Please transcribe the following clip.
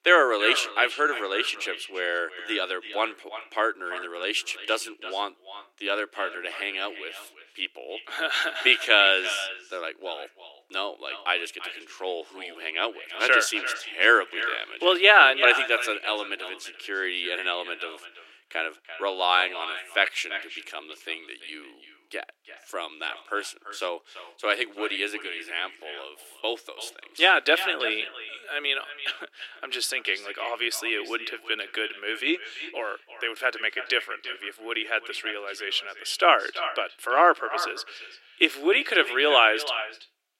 there are relation I've heard of relationships where the other one p- partner in the relationship doesn't want the other partner to hang out with people because they're like well no like i just get to control who you hang out with and that sure. just seems terribly damaging well yeah and- but i think that's an element of insecurity and an element of kind of relying on affection to become the thing that you get from that person so so i think woody is a good example of both those things yeah definitely I mean, I'm just thinking, like, obviously, it wouldn't have been a good movie, or they would have had to make a different movie if Woody had this realization at the start. But for our purposes, if Woody could have realized